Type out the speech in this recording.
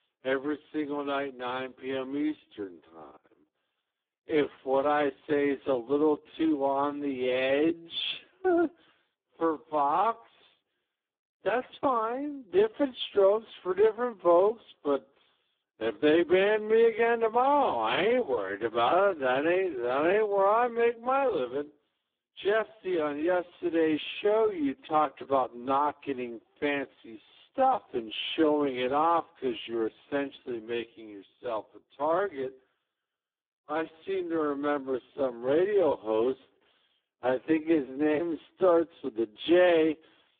every single night 9pm eastern time if what i say is a little too on the edge for fox that's fine different strokes for different folks but if they ban me again tomorrow i ain't worried about it that i ain't, that ain't where i make my living jesse on yesterday's show you talked about not getting fancy stuff and showing it off because you're essentially making yourself a target i seem to remember some radio host i think his name starts with a j